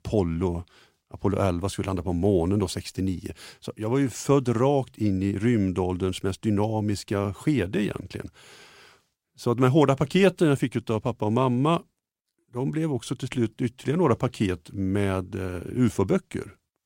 Apollo 11 som skulle landa på månen då, 69. Så Jag var ju född rakt in i rymdålderns mest dynamiska skede. Egentligen. Så de här hårda paketen jag fick av pappa och mamma de blev också till slut ytterligare några paket med UFO-böcker.